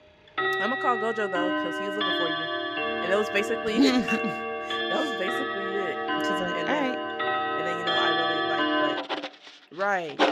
call Gojo though, because he's looking for you. And that was basically it. That was basically it. She's like, and All then, right. And then, you know, I really like, like, right.